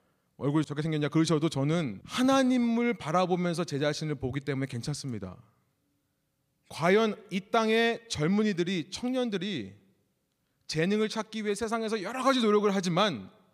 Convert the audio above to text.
얼굴이 저게 생겼냐 그러셔도 저는 하나님을 바라보면서 제 자신을 보기 때문에 괜찮습니다. 과연 이 땅의 젊은이들이, 청년들이 재능을 찾기 위해 세상에서 여러 가지 노력을 하지만